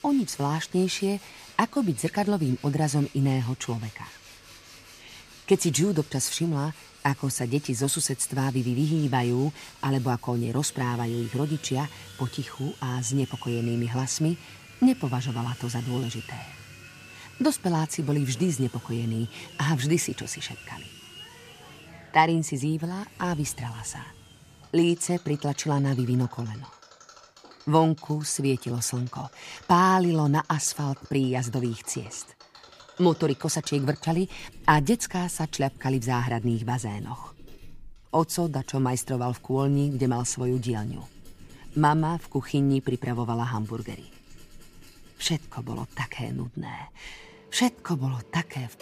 o nič zvláštnejšie, ako byť zrkadlovým odrazom iného človeka. Keď si Jude občas všimla, ako sa deti zo susedstva vyvy vyhýbajú, alebo ako o nej rozprávajú ich rodičia potichu a znepokojenými hlasmi, nepovažovala to za dôležité. Dospeláci boli vždy znepokojení, a vždy si čosi šepkali. Tarin si zívla a vystrela sa. Líce pritlačila na Vivino koleno. Vonku svietilo slnko, pálilo na asfalt príjazdových ciest motory kosačiek vrčali a detská sa čľapkali v záhradných bazénoch. Oco dačo majstroval v kôlni, kde mal svoju dielňu. Mama v kuchyni pripravovala hamburgery. Všetko bolo také nudné. Všetko bolo také v